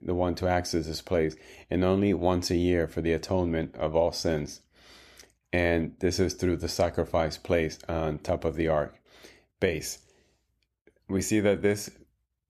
the one to access this place and only once a year for the atonement of all sins. And this is through the sacrifice placed on top of the ark base we see that this